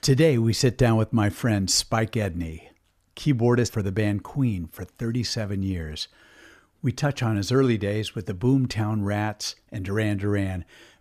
today we sit down with my friend spike edney keyboardist for the band queen for 37 years we touch on his early days with the boomtown rats and duran duran